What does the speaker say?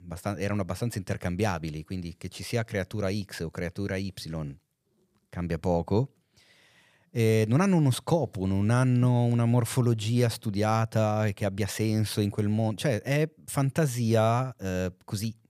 erano abbastanza intercambiabili, quindi che ci sia creatura X o creatura Y cambia poco. Eh, non hanno uno scopo, non hanno una morfologia studiata e che abbia senso in quel mondo, cioè è fantasia eh, così,